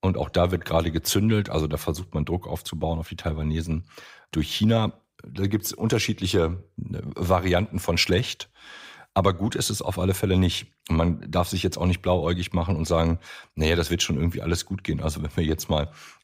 und auch da wird gerade gezündelt, also da versucht man Druck aufzubauen auf die Taiwanesen durch China. Da gibt es unterschiedliche Varianten von schlecht. Aber gut ist es auf alle Fälle nicht. Man darf sich jetzt auch nicht blauäugig machen und sagen: Naja, das wird schon irgendwie alles gut gehen. Also, wenn wir jetzt mal,